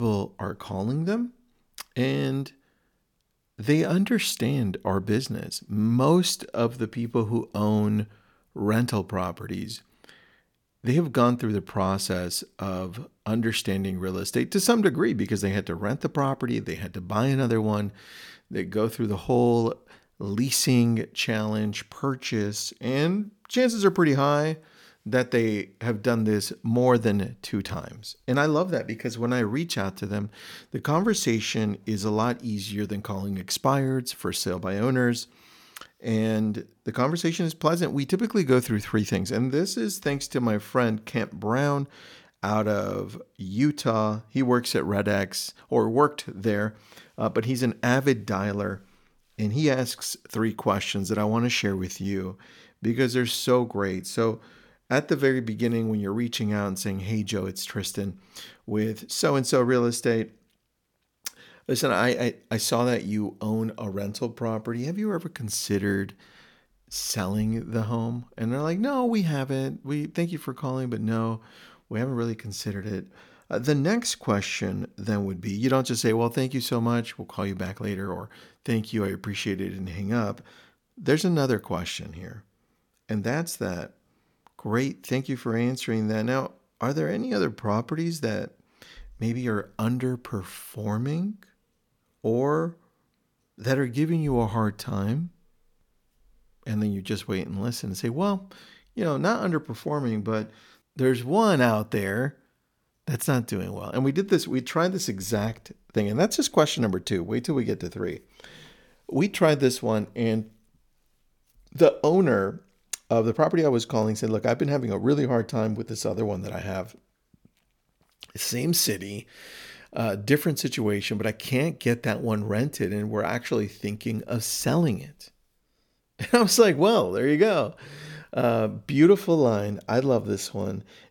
are calling them and they understand our business most of the people who own rental properties they have gone through the process of understanding real estate to some degree because they had to rent the property, they had to buy another one, they go through the whole leasing challenge, purchase, and chances are pretty high that they have done this more than two times. And I love that because when I reach out to them, the conversation is a lot easier than calling expireds for sale by owners. And the conversation is pleasant. We typically go through three things, and this is thanks to my friend Kent Brown out of Utah. He works at Red X or worked there, uh, but he's an avid dialer and he asks three questions that I want to share with you because they're so great. So, at the very beginning, when you're reaching out and saying, Hey, Joe, it's Tristan with so and so real estate listen, I, I, I saw that you own a rental property. have you ever considered selling the home? and they're like, no, we haven't. we thank you for calling, but no, we haven't really considered it. Uh, the next question then would be, you don't just say, well, thank you so much. we'll call you back later or thank you. i appreciate it and hang up. there's another question here. and that's that. great. thank you for answering that. now, are there any other properties that maybe are underperforming? or that are giving you a hard time and then you just wait and listen and say well you know not underperforming but there's one out there that's not doing well and we did this we tried this exact thing and that's just question number two wait till we get to three we tried this one and the owner of the property i was calling said look i've been having a really hard time with this other one that i have the same city a uh, different situation but i can't get that one rented and we're actually thinking of selling it and i was like well there you go uh, beautiful line i love this one